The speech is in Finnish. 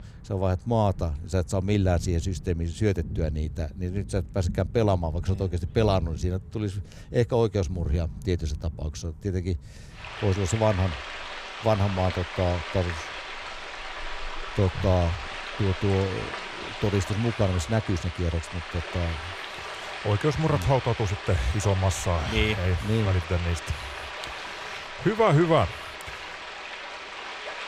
sä vaihdat maata, niin sä et saa millään siihen systeemiin syötettyä niitä, niin nyt sä et pääsekään pelaamaan, vaikka mm. sä oot oikeasti pelannut, niin siinä tulisi ehkä oikeusmurhia tietyissä tapauksissa. Tietenkin voisi olla se vanhan, vanhan maan tota, tasus, tota, mm. tuo, tuo todistus mukana, missä näkyisi ne kierrokset, tota, Oikeusmurhat mm. sitten isommassaan. massaan, niin. ei niin. niistä. Hyvä, hyvä.